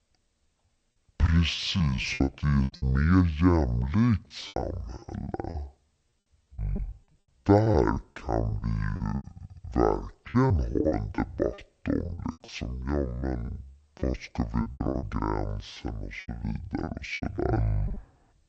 Precis, så att i ett mer jämlikt samhälle, mm. – där kan vi ju verkligen ha en debatt om liksom, ja, men vad ska vi dra gränsen och så vidare. och så där. Mm.